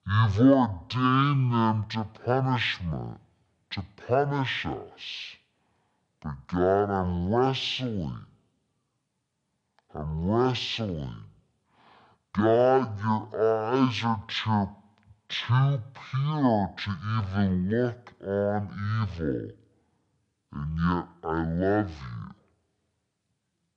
You've ordained them to punishment. To punish us. But God, I'm wrestling. I'm wrestling. God, your eyes are too pure to even look on evil. And yet I love you.